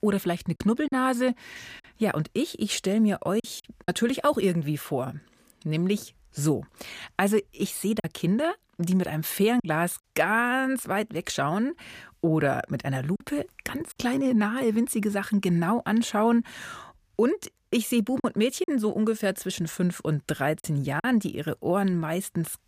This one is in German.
oder vielleicht eine Knubbelnase. Ja, und ich, ich stelle mir euch natürlich auch irgendwie vor. Nämlich so: Also, ich sehe da Kinder, die mit einem Fernglas ganz weit weg schauen. Oder mit einer Lupe ganz kleine, nahe, winzige Sachen genau anschauen. Und ich sehe Buben und Mädchen, so ungefähr zwischen 5 und 13 Jahren, die ihre Ohren meistens